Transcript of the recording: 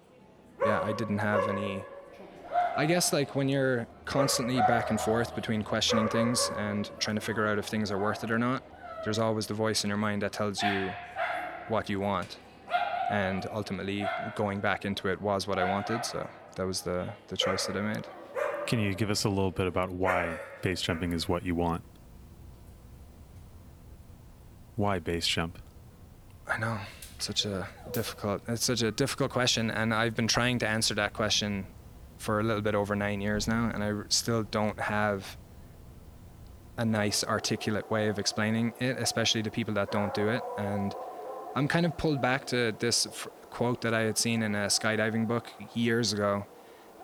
yeah i didn't have any i guess like when you're constantly back and forth between questioning things and trying to figure out if things are worth it or not there's always the voice in your mind that tells you what you want and ultimately going back into it was what i wanted so that was the the choice that i made can you give us a little bit about why Base jumping is what you want. Why base jump? I know it's such a difficult. It's such a difficult question, and I've been trying to answer that question for a little bit over nine years now, and I still don't have a nice, articulate way of explaining it, especially to people that don't do it. And I'm kind of pulled back to this quote that I had seen in a skydiving book years ago